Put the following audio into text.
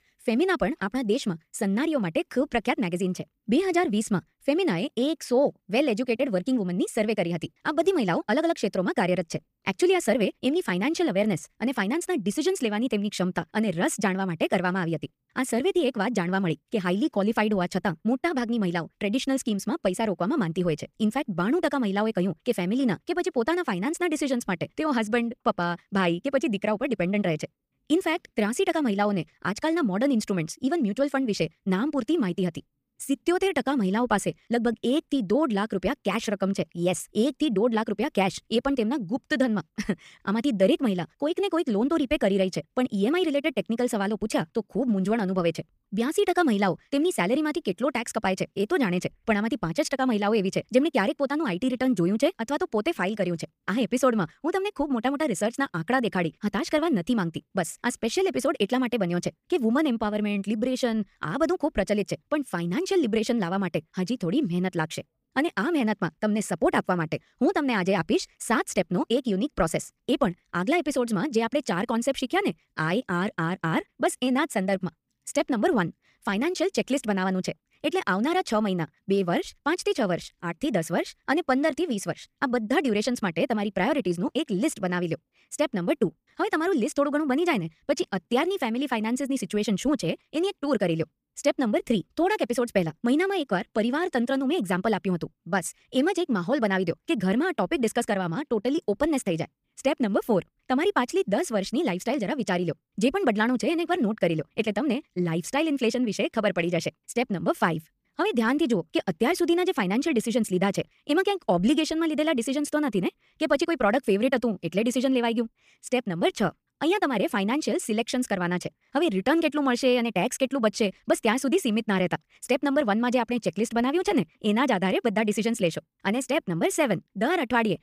Femina પણ આપણા દેશમાં માટે ખૂબ પ્રખ્યાત બે હજાર વીસમાં માં ફેમિનાએ એક સો વેલ એજ્યુકેટેડ વર્કિંગ વુમનની સર્વે કરી હતી આ બધી મહિલાઓ અલગ અલગ ક્ષેત્રોમાં કાર્યરત છે એકચ્યુઅલી આ સર્વે એમની ફાઇનાન્શિયલ અવેરનેસ અને ફાઇનાન્સના ડિસિઝન્સ લેવાની તેમની ક્ષમતા અને રસ જાણવા માટે કરવામાં આવી હતી આ સર્વેથી એક વાત જાણવા મળી કે હાઇલી ક્વોલિફાઈડ હોવા છતાં મોટા ભાગની મહિલાઓ ટ્રેડિશનલ સ્કીમ્સમાં પૈસા રોકવામાં માનતી હોય છે ઇનફેક્ટ બાણું ટકા મહિલાઓએ કહ્યું કે ફેમિલીના કે પછી પોતાના ફાઇનાન્સના ડિસિઝન્સ માટે તેઓ હસબન્ડ પપ્પા ભાઈ કે પછી દીકરા ઉપર ડિપેન્ડન્ટ રહે છે ઇનફેક્ટ ત્રાસી ટકા મહિલાઓને આજકાલના modern instruments even mutual fund વિશે નામ પૂરતી માહિતી હતી સિત્યોતેર ટકા મહિલાઓ પાસે લગભગ એક થી દોઢ લાખ રૂપિયા કેશ રકમ છે યસ એક થી દોઢ લાખ રૂપિયા કેશ એ પણ તેમના ગુપ્તધનમાં આમાંથી દરેક મહિલા કોઈકને કોઈક લોન તો રીપે કરી રહી છે પણ ઈએમઆઈ રિલેટેડ ટેકનિકલ સવાલો પૂછ્યા તો ખૂબ મૂંઝવણ અનુભવે છે બ્યાસી મહિલાઓ તેમની સેલરીમાંથી કેટલો ટેક્સ કપાય છે એ તો જાણે છે પણ આમાંથી પાંચ જ ટકા મહિલાઓ એવી છે જેમણે ક્યારેક પોતાનું આઈટી રિટર્ન જોયું છે અથવા તો પોતે ફાઇલ કર્યું છે આ એપિસોડમાં હું તમને ખૂબ મોટા મોટા રિસર્ચના આંકડા દેખાડી હતાશ કરવા નથી માંગતી બસ આ સ્પેશિયલ એપિસોડ એટલા માટે બન્યો છે કે વુમન એમ્પાવરમેન્ટ લિબરેશન આ બધું ખૂબ પ્રચલિત છે પણ ફાઇનાન્શિયલ લિબરેશન લાવવા માટે હજી થોડી મહેનત લાગશે અને આ મહેનતમાં તમને સપોર્ટ આપવા માટે હું તમને આજે આપીશ સાત સ્ટેપનો એક યુનિક પ્રોસેસ એ પણ આગલા એપિસોડ્સમાં જે આપણે ચાર કોન્સેપ્ટ શીખ્યા ને આઈ આર આર આર બસ એના જ સંદર્ભમાં step number one financial checklist બનાવવાનું છે એટલે આવનારા છ મહિના બે વર્ષ પાંચથી છ વર્ષ આઠથી દસ વર્ષ અને પંદરથી વીસ વર્ષ આ બધા ડ્યુરેશન્સ માટે તમારી પ્રાયોરિટીઝનું એક લિસ્ટ બનાવી લો સ્ટેપ નંબર ટુ હવે તમારું લિસ્ટ થોડું ઘણું બની જાય ને પછી અત્યારની ફેમિલી ફાઇનાન્સીસની સિચ્યુએશન શું છે એની એક ટૂર કરી લ્યો સ્ટેપ નંબર થ્રી થોડાક એપિસોડ્સ પહેલા મહિનામાં એકવાર પરિવાર તંત્રનું મેં એક્ઝામ્પલ આપ્યું હતું બસ એમ જ એક માહોલ બનાવી દો કે ઘરમાં આ ટોપિક ડિસ્કસ કરવામાં ટોટલી ઓપનનેસ થઈ જાય સ્ટેપ નંબર ફોર તમારી પાછલી દસ વર્ષની લાઈફસ્ટાઈલ જરા વિચારી લો જે પણ બદલાણું છે એને એકવાર નોટ કરી લો એટલે તમને લાઈફસ્ટાઈલ ઇન્ફ્લેશન વિશે ખબર પડી જશે સ્ટેપ નંબર 5 હવે ધ્યાનથી જુઓ કે અત્યાર સુધીના જે ફાઇનાન્શિયલ ડિસિઝન્સ લીધા છે એમાં ક્યાંક ઓબ્લિગેશનમાં લીધેલા ડિસિઝન્સ તો નથી ને કે પછી કોઈ પ્રોડક્ટ ફેવરેટ હતું એટલે ડિસિઝન લેવાઈ ગયું સ્ટેપ નંબર છ અહીંયા તમારે ફાઇનાન્શિયલ સિલેક્શન્સ કરવાના છે હવે રિટર્ન કેટલું મળશે અને ટેક્સ કેટલું બચશે બસ ત્યાં સુધી સીમિત ના રહેતા સ્ટેપ નંબર વનમાં જે આપણે ચેકલિસ્ટ બનાવ્યું છે ને એના જ આધારે બધા ડિસિઝન્સ લેશો અને સ્ટેપ નંબર સેવન દર અઠવાડિયે